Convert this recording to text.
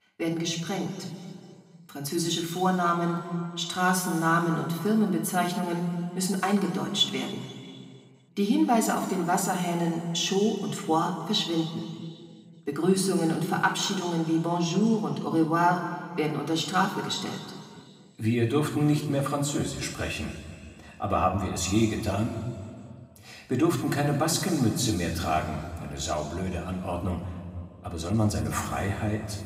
werden gesprengt. Französische Vornamen, Straßennamen und Firmenbezeichnungen müssen eingedeutscht werden. Die Hinweise auf den Wasserhähnen show und Froid verschwinden. Begrüßungen und Verabschiedungen wie Bonjour und Au revoir werden unter Strafe gestellt. Wir durften nicht mehr Französisch sprechen. Aber haben wir es je getan? Wir durften keine Baskenmütze mehr tragen, eine saublöde Anordnung. Aber soll man seine Freiheit